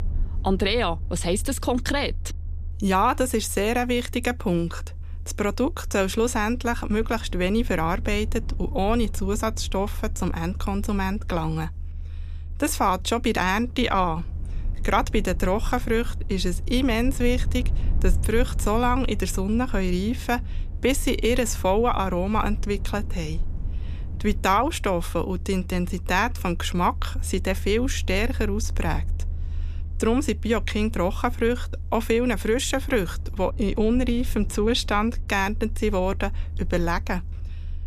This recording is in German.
Andrea, was heisst das konkret? Ja, das ist sehr ein sehr wichtiger Punkt. Das Produkt soll schlussendlich möglichst wenig verarbeitet und ohne Zusatzstoffe zum Endkonsument gelangen. Das fängt schon bei der Ernte an. Gerade bei den Trockenfrüchten ist es immens wichtig, dass die Früchte so lange in der Sonne reifen können, bis sie ihr Aroma entwickelt haben. Die Vitalstoffe und die Intensität des Geschmack sind dann viel stärker ausgeprägt. Darum sind Bio-King-Trockenfrüchte auch vielen frischen Früchten, die in unreifem Zustand geerntet wurden, überlegen.